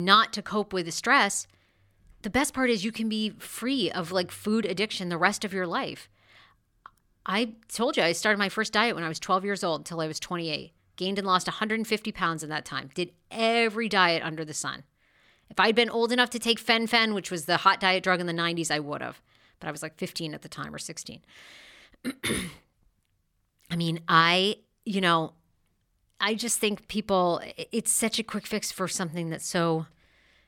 not to cope with the stress. The best part is you can be free of like food addiction the rest of your life. I told you I started my first diet when I was 12 years old until I was twenty eight. Gained and lost 150 pounds in that time, did every diet under the sun. If I'd been old enough to take Fenfen, which was the hot diet drug in the nineties, I would have. But I was like fifteen at the time or sixteen. I mean, I, you know, I just think people it's such a quick fix for something that's so